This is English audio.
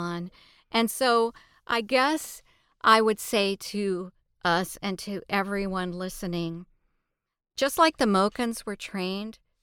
And so, I guess I would say to us and to everyone listening just like the Mokans were trained